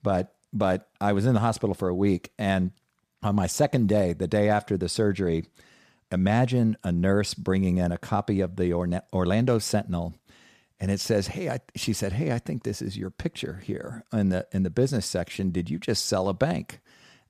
But but I was in the hospital for a week. And on my second day, the day after the surgery, imagine a nurse bringing in a copy of the Orlando Sentinel and it says, Hey, she said, Hey, I think this is your picture here in the, in the business section. Did you just sell a bank?